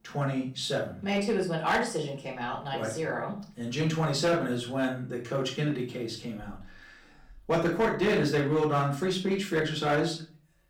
27. May 2 is when our decision came out, 9 right. 0. And June 27 is when the Coach Kennedy case came out. What the court did is they ruled on free speech, free exercise